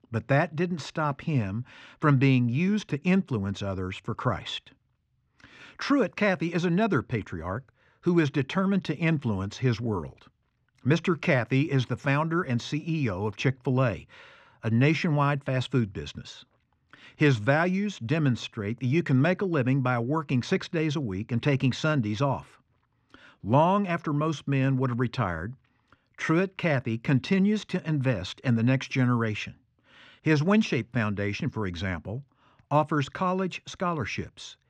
But that didn't stop him from being used to influence others for Christ. Truett Cathy is another patriarch who is determined to influence his world. Mr. Cathy is the founder and CEO of Chick-fil-A, a nationwide fast food business. His values demonstrate that you can make a living by working 6 days a week and taking Sundays off. Long after most men would have retired, Truett Cathy continues to invest in the next generation. His Winshape Foundation, for example, offers college scholarships.